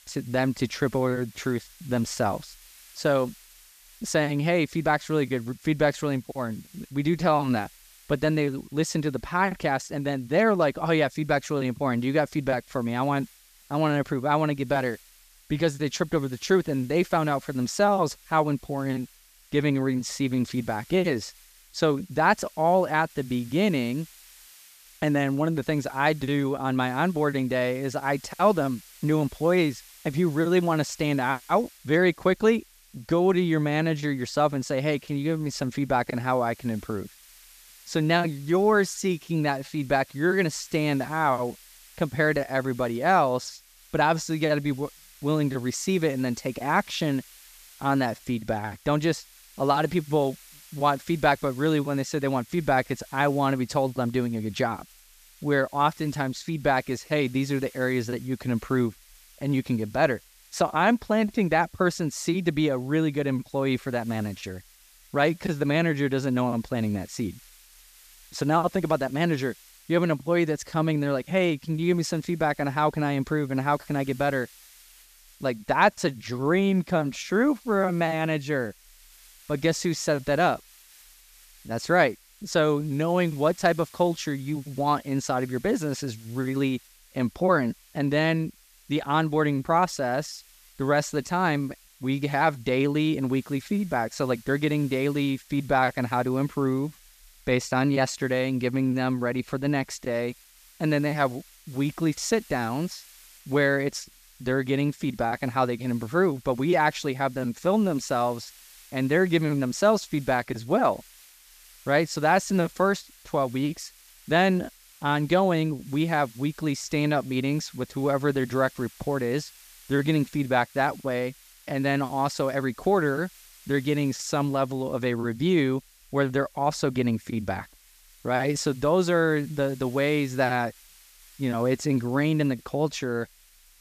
to, them to triple the truth themselves. So saying, hey, feedback's really good. Feedback's really important. We do tell them that but then they listen to the podcast and then they're like oh yeah feedback's really important do you got feedback for me i want i want to improve i want to get better because they tripped over the truth and they found out for themselves how important giving and receiving feedback is so that's all at the beginning and then one of the things i do on my onboarding day is i tell them new employees if you really want to stand out very quickly go to your manager yourself and say hey can you give me some feedback on how i can improve so now you're seeking that feedback. You're going to stand out compared to everybody else. But obviously, you got to be w- willing to receive it and then take action on that feedback. Don't just, a lot of people want feedback, but really when they say they want feedback, it's, I want to be told I'm doing a good job. Where oftentimes feedback is, hey, these are the areas that you can improve and you can get better. So I'm planting that person's seed to be a really good employee for that manager, right? Because the manager doesn't know I'm planting that seed. So now I'll think about that manager. You have an employee that's coming, they're like, hey, can you give me some feedback on how can I improve and how can I get better? Like, that's a dream come true for a manager. But guess who set that up? That's right. So, knowing what type of culture you want inside of your business is really important. And then the onboarding process, the rest of the time, we have daily and weekly feedback. So, like, they're getting daily feedback on how to improve based on yesterday and giving them ready for the next day and then they have weekly sit-downs where it's they're getting feedback on how they can improve but we actually have them film themselves and they're giving themselves feedback as well right so that's in the first 12 weeks then ongoing we have weekly stand-up meetings with whoever their direct report is they're getting feedback that way and then also every quarter they're getting some level of a review where they're also getting feedback, right? So those are the the ways that, you know, it's ingrained in the culture